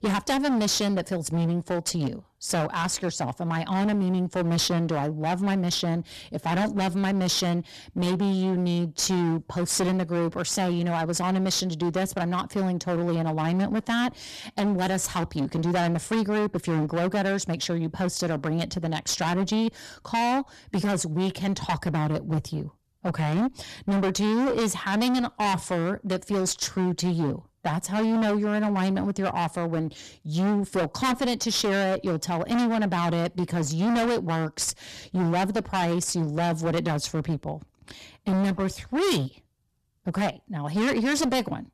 you have to have a mission that feels meaningful to you. So ask yourself, Am I on a meaningful mission? Do I love my mission? If I don't love my mission, maybe you need to post it in the group or say, You know, I was on a mission to do this, but I'm not feeling totally in alignment with that. And let us help you. You can do that in the free group. If you're in Grow Getters, make sure you post it or bring it to the next strategy call because we can talk about it with you. Okay. Number two is having an offer that feels true to you. That's how you know you're in alignment with your offer when you feel confident to share it. You'll tell anyone about it because you know it works. You love the price, you love what it does for people. And number three. Okay. Now, here's a big one